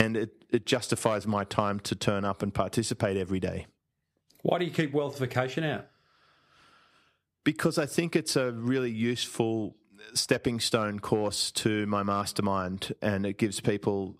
it it justifies my time to turn up and participate every day why do you keep wealth vacation out because i think it's a really useful stepping stone course to my mastermind and it gives people